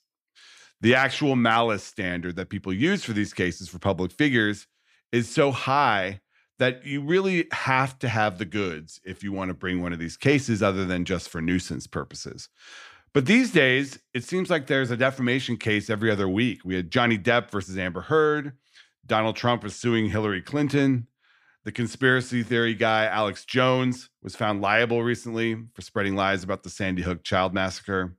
the actual malice standard that people use for these cases for public figures is so high that you really have to have the goods if you want to bring one of these cases other than just for nuisance purposes but these days it seems like there's a defamation case every other week we had johnny depp versus amber heard donald trump was suing hillary clinton the conspiracy theory guy Alex Jones was found liable recently for spreading lies about the Sandy Hook child massacre.